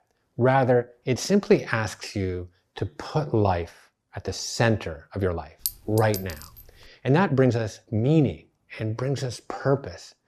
Rather, it simply asks you to put life at the center of your life right now. And that brings us meaning and brings us purpose.